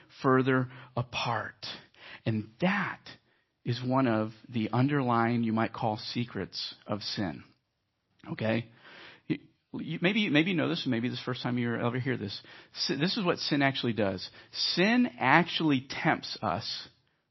further apart. And that is one of the underlying, you might call, secrets of sin. Okay? Maybe, maybe you know this, maybe this is the first time you ever hear this. This is what sin actually does sin actually tempts us